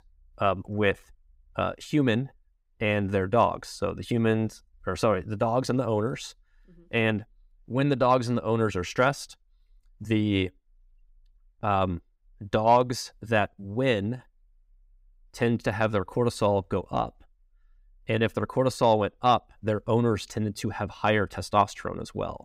um, with. Uh, human and their dogs so the humans or sorry the dogs and the owners mm-hmm. and when the dogs and the owners are stressed the um, dogs that win tend to have their cortisol go up and if their cortisol went up their owners tended to have higher testosterone as well